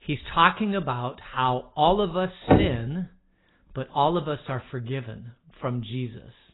he's talking about how all of us sin but all of us are forgiven from Jesus